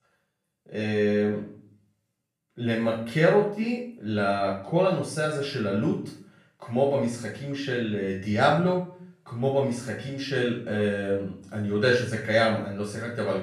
למכר אותי לכל הנושא הזה של הלוט, כמו במשחקים של דיאבלו. כמו במשחקים של, uh, אני יודע שזה קיים, אני לא שיחקתי אבל, uh,